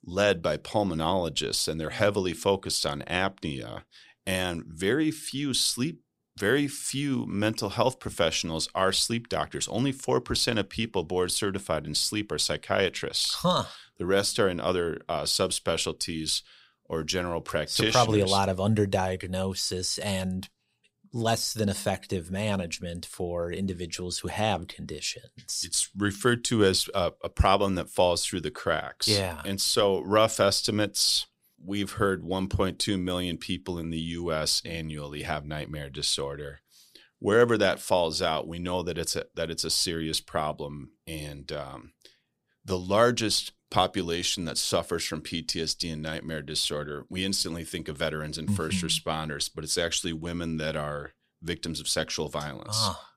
Led by pulmonologists, and they're heavily focused on apnea, and very few sleep, very few mental health professionals are sleep doctors. Only four percent of people board certified in sleep are psychiatrists. Huh. The rest are in other uh, subspecialties or general practice. So probably a lot of underdiagnosis and. Less than effective management for individuals who have conditions. It's referred to as a, a problem that falls through the cracks. Yeah, and so rough estimates, we've heard 1.2 million people in the U.S. annually have nightmare disorder. Wherever that falls out, we know that it's a, that it's a serious problem, and um, the largest. Population that suffers from PTSD and nightmare disorder, we instantly think of veterans and first mm-hmm. responders, but it's actually women that are victims of sexual violence. Uh.